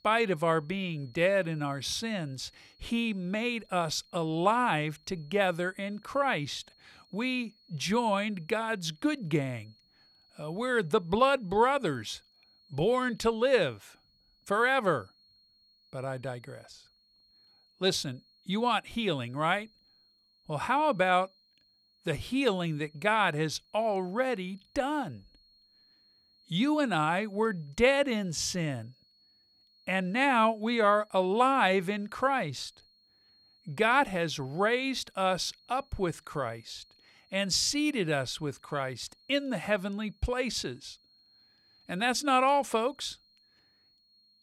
of our being dead in our sins, he made us alive together in Christ. We joined God's good gang. Uh, we're the blood brothers, born to live forever. But I digress. Listen, you want healing, right? Well, how about. The healing that God has already done. You and I were dead in sin, and now we are alive in Christ. God has raised us up with Christ and seated us with Christ in the heavenly places. And that's not all, folks.